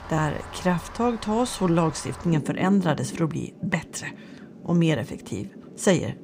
där krafttag tas och lagstiftningen förändrades för att bli bättre och mer effektiv, säger